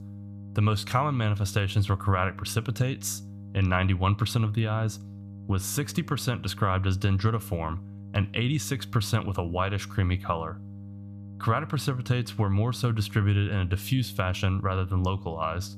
the most common manifestations were choroidic precipitates in 91% of the eyes with 60% described as dendritiform and 86% with a whitish creamy color choroidic precipitates were more so distributed in a diffuse fashion rather than localized